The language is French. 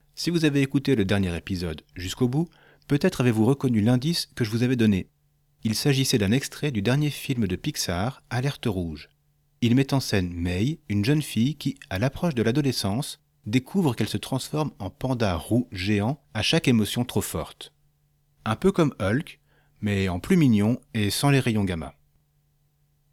Si vous avez écouté le dernier épisode jusqu'au bout, peut-être avez-vous reconnu l'indice que je vous avais donné. Il s'agissait d'un extrait du dernier film de Pixar, Alerte Rouge. Il met en scène May, une jeune fille qui, à l'approche de l'adolescence, découvre qu'elle se transforme en panda roux géant à chaque émotion trop forte. Un peu comme Hulk, mais en plus mignon et sans les rayons gamma.